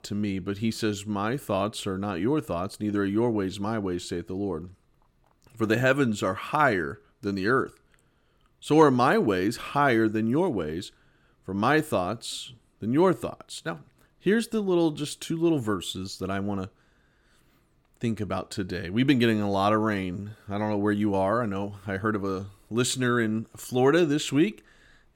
to me but he says my thoughts are not your thoughts neither are your ways my ways saith the lord for the heavens are higher than the earth so are my ways higher than your ways my thoughts than your thoughts. Now, here's the little, just two little verses that I want to think about today. We've been getting a lot of rain. I don't know where you are. I know I heard of a listener in Florida this week,